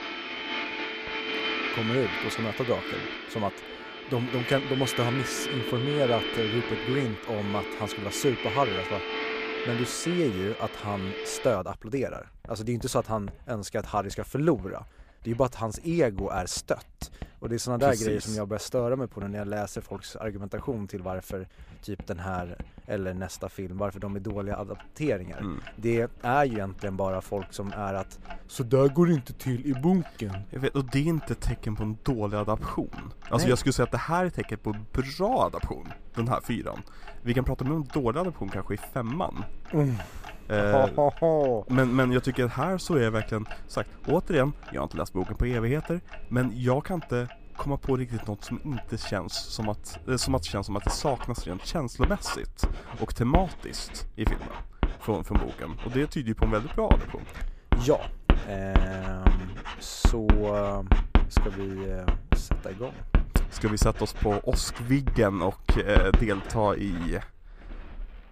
kommer ut och ska möta draken, som att de, de, kan, de måste ha missinformerat Rupert Grint om att han skulle vara sur på Harry, men du ser ju att han stödapplåderar Alltså det är inte så att han önskar att Harry ska förlora Det är ju bara att hans ego är stött Och det är sådana där Precis. grejer som jag börjar störa mig på när jag läser folks argumentation till varför typ den här, eller nästa film, varför de är dåliga adapteringar mm. Det är ju egentligen bara folk som är att, så där går det går inte till i bunken. Jag vet, och det är inte ett tecken på en dålig adaption Alltså Nej. jag skulle säga att det här är ett tecken på en bra adaption, den här fyran Vi kan prata om om dålig adaption kanske i femman mm. Eh, oh, oh, oh. Men, men jag tycker att här så är jag verkligen sagt, återigen, jag har inte läst boken på evigheter Men jag kan inte komma på riktigt något som inte känns som att Det som att känns som att det saknas rent känslomässigt och tematiskt i filmen Från, från boken, och det tyder ju på en väldigt bra på. Ja eh, Så Ska vi sätta igång? Ska vi sätta oss på åskviggen och eh, delta i